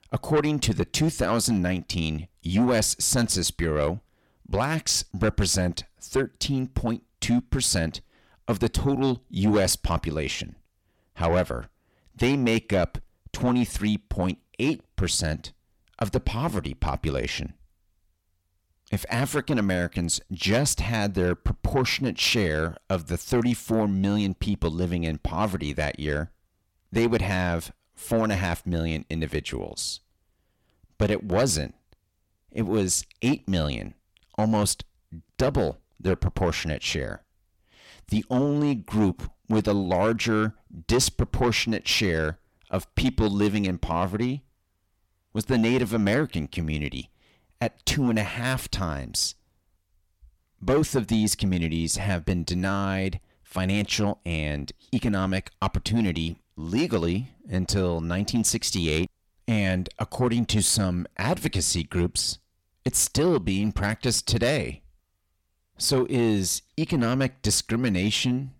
According to the 2019 U.S. Census Bureau, blacks represent 13.2% of the total U.S. population. However, they make up 23.8% of the poverty population. If African Americans just had their proportionate share of the 34 million people living in poverty that year, they would have 4.5 million individuals. But it wasn't. It was 8 million, almost double their proportionate share. The only group with a larger disproportionate share of people living in poverty was the Native American community at two and a half times. Both of these communities have been denied financial and economic opportunity legally until 1968. And according to some advocacy groups, it's still being practiced today. So, is economic discrimination